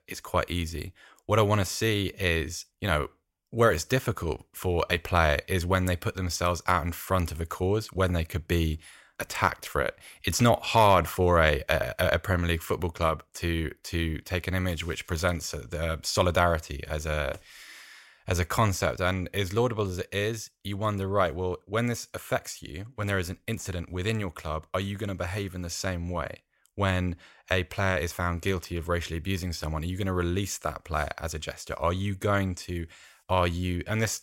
is quite easy. What I want to see is you know where it's difficult for a player is when they put themselves out in front of a cause when they could be attacked for it. It's not hard for a a, a Premier League football club to to take an image which presents a, the solidarity as a as a concept and as laudable as it is you wonder right well when this affects you when there is an incident within your club are you going to behave in the same way when a player is found guilty of racially abusing someone are you going to release that player as a gesture are you going to are you and this